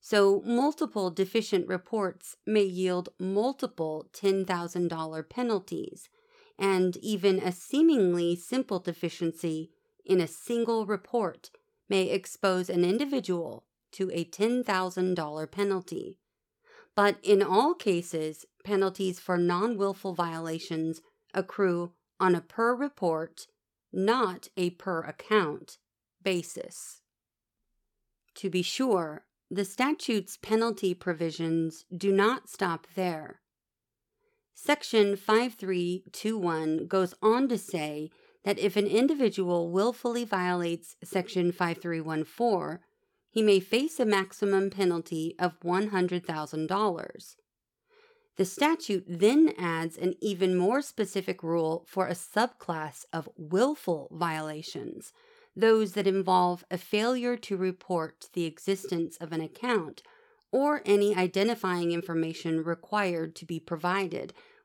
So, multiple deficient reports may yield multiple $10,000 penalties, and even a seemingly simple deficiency in a single report may expose an individual to a $10,000 penalty. But in all cases, penalties for non willful violations accrue on a per report, not a per account, basis. To be sure, the statute's penalty provisions do not stop there. Section 5321 goes on to say that if an individual willfully violates Section 5314, he may face a maximum penalty of $100,000. The statute then adds an even more specific rule for a subclass of willful violations. Those that involve a failure to report the existence of an account or any identifying information required to be provided